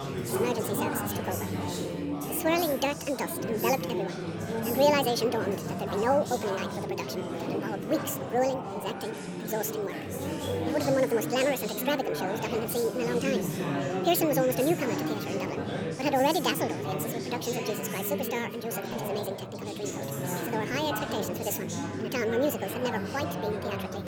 as emergency services took over, the swirling dirt and dust enveloped everyone, and realization dawned that there'd be no opening night for the production that had involved weeks of grueling, exacting, exhausting work. It would have been one of the most glamorous and extravagant shows Dublin had seen in a long time. Pearson was almost a newcomer to theatre in Dublin. But had already dazzled audiences with productions of Jesus Christ Superstar and Joseph and his amazing Technicolor Dreamcoat. So there were high expectations for this one in a town where musicals had never quite been theatrically